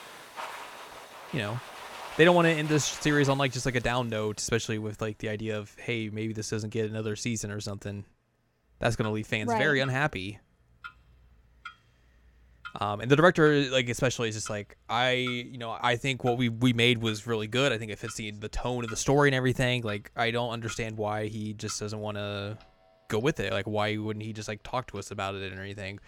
you know they don't want to end this series on like just like a down note especially with like the idea of hey maybe this doesn't get another season or something that's gonna leave fans right. very unhappy um and the director like especially is just like i you know i think what we we made was really good i think it fits the the tone of the story and everything like i don't understand why he just doesn't want to go with it like why wouldn't he just like talk to us about it or anything